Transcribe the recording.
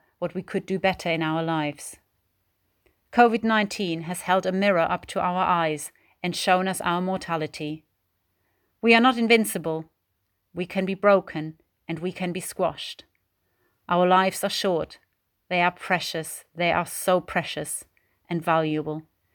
what we could do better in our lives. COVID-19 has held a mirror up to our eyes. And shown us our mortality. We are not invincible. We can be broken and we can be squashed. Our lives are short. They are precious. They are so precious and valuable